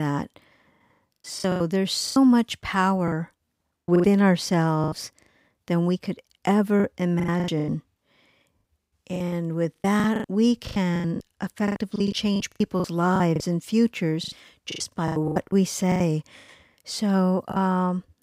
So, there's so much power within ourselves than we could ever imagine. And with that, we can effectively change people's lives and futures just by what we say. So,